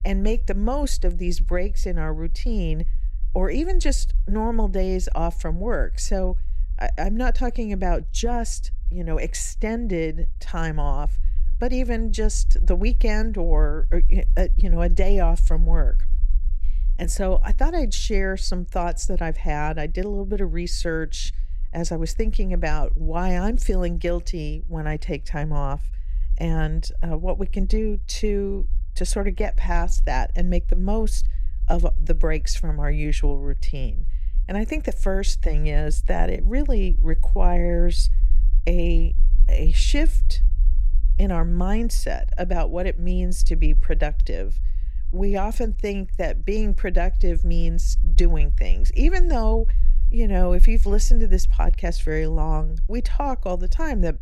and make the most of these breaks in our routine, or even just normal days off from work. So I, I'm not talking about just, you know, extended time off. But even just the weekend or, or you know, a day off from work. And so I thought I'd share some thoughts that I've had. I did a little bit of research as I was thinking about why I'm feeling guilty when I take time off and uh, what we can do to, to sort of get past that and make the most of the breaks from our usual routine. And I think the first thing is that it really requires a, a shift in our mindset about what it means to be productive we often think that being productive means doing things even though you know if you've listened to this podcast very long we talk all the time that